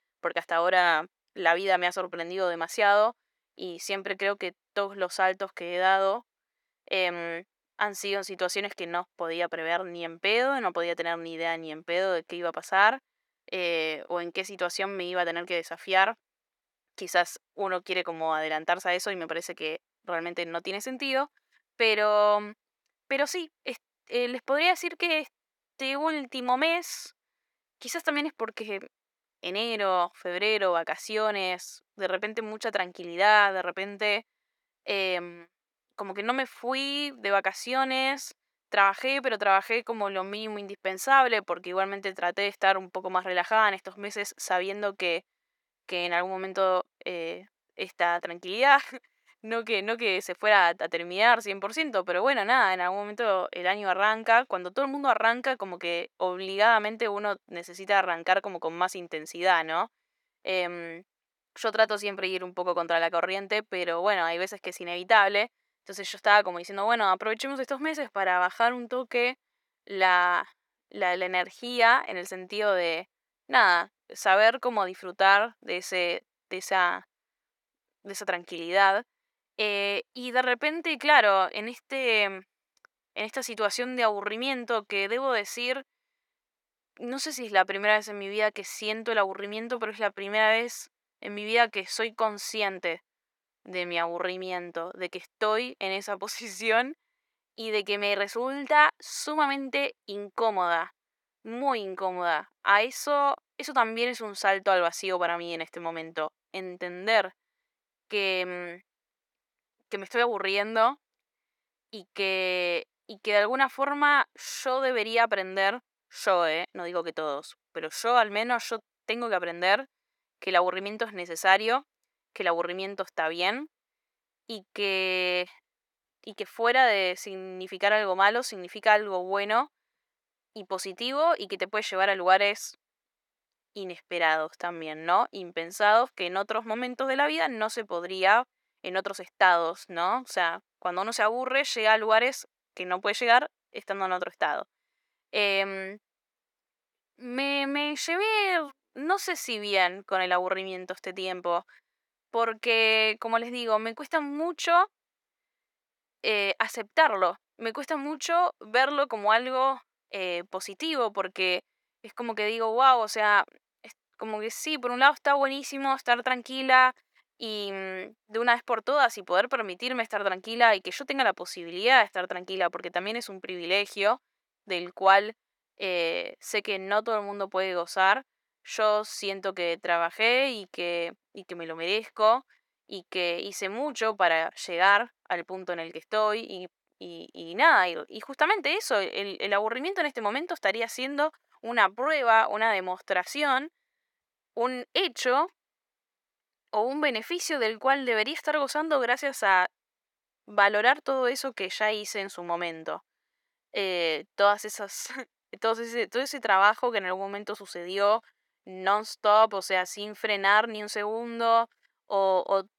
porque hasta ahora la vida me ha sorprendido demasiado y siempre creo que todos los saltos que he dado eh, han sido en situaciones que no podía prever ni en pedo, no podía tener ni idea ni en pedo de qué iba a pasar, eh, o en qué situación me iba a tener que desafiar. Quizás uno quiere como adelantarse a eso y me parece que realmente no tiene sentido, pero, pero sí, es, eh, les podría decir que este último mes... Quizás también es porque enero, febrero, vacaciones, de repente mucha tranquilidad, de repente eh, como que no me fui de vacaciones, trabajé pero trabajé como lo mínimo indispensable porque igualmente traté de estar un poco más relajada en estos meses sabiendo que que en algún momento eh, esta tranquilidad no que, no que se fuera a, a terminar 100% pero bueno, nada, en algún momento el año arranca, cuando todo el mundo arranca como que obligadamente uno necesita arrancar como con más intensidad ¿no? Eh, yo trato siempre de ir un poco contra la corriente pero bueno, hay veces que es inevitable entonces yo estaba como diciendo, bueno, aprovechemos estos meses para bajar un toque la, la, la energía en el sentido de nada, saber cómo disfrutar de ese de esa, de esa tranquilidad eh, y de repente, claro, en, este, en esta situación de aburrimiento, que debo decir, no sé si es la primera vez en mi vida que siento el aburrimiento, pero es la primera vez en mi vida que soy consciente de mi aburrimiento, de que estoy en esa posición y de que me resulta sumamente incómoda, muy incómoda. A eso, eso también es un salto al vacío para mí en este momento, entender que que me estoy aburriendo y que y que de alguna forma yo debería aprender yo eh no digo que todos, pero yo al menos yo tengo que aprender que el aburrimiento es necesario, que el aburrimiento está bien y que y que fuera de significar algo malo significa algo bueno y positivo y que te puede llevar a lugares inesperados también, ¿no? Impensados que en otros momentos de la vida no se podría en otros estados, ¿no? O sea, cuando uno se aburre, llega a lugares que no puede llegar estando en otro estado. Eh, me, me llevé, ir, no sé si bien con el aburrimiento este tiempo, porque, como les digo, me cuesta mucho eh, aceptarlo, me cuesta mucho verlo como algo eh, positivo, porque es como que digo, wow, o sea, es como que sí, por un lado está buenísimo estar tranquila. Y de una vez por todas, y poder permitirme estar tranquila y que yo tenga la posibilidad de estar tranquila, porque también es un privilegio del cual eh, sé que no todo el mundo puede gozar. Yo siento que trabajé y que, y que me lo merezco y que hice mucho para llegar al punto en el que estoy y, y, y nada. Y, y justamente eso, el, el aburrimiento en este momento estaría siendo una prueba, una demostración, un hecho. O un beneficio del cual debería estar gozando gracias a valorar todo eso que ya hice en su momento. Eh, todas esas. Todo ese, todo ese trabajo que en algún momento sucedió non stop, o sea, sin frenar ni un segundo. O, o,